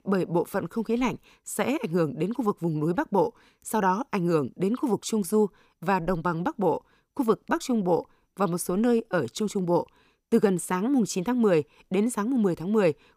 bởi bộ phận không khí lạnh sẽ ảnh hưởng đến khu vực vùng núi Bắc Bộ, sau đó ảnh hưởng đến khu vực Trung Du và Đồng bằng Bắc Bộ, khu vực Bắc Trung Bộ và một số nơi ở Trung Trung Bộ. Từ gần sáng mùng 9 tháng 10 đến sáng mùng 10 tháng 10,